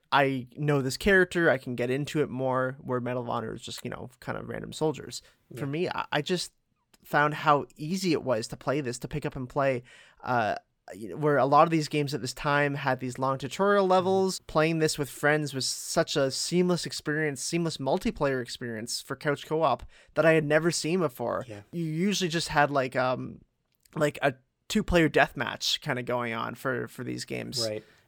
i know this character i can get into it more where medal of honor is just you know kind of random soldiers yeah. for me i just found how easy it was to play this to pick up and play uh where a lot of these games at this time had these long tutorial levels. Mm-hmm. Playing this with friends was such a seamless experience, seamless multiplayer experience for Couch Co op that I had never seen before. Yeah. You usually just had like um, like a two player deathmatch kind of going on for, for these games. Right.